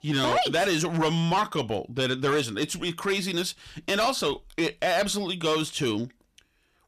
You know right. that is remarkable that there isn't. It's craziness, and also it absolutely goes to